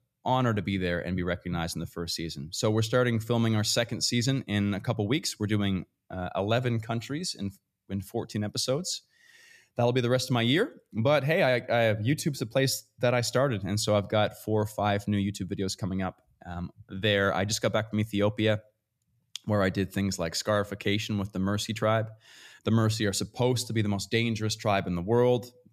honor to be there and be recognized in the first season. So we're starting filming our second season in a couple of weeks. We're doing uh, eleven countries in in fourteen episodes. That'll be the rest of my year. But hey, I, I have YouTube's a place that I started, and so I've got four or five new YouTube videos coming up um, there. I just got back from Ethiopia. Where I did things like scarification with the Mercy tribe. The Mercy are supposed to be the most dangerous tribe in the world.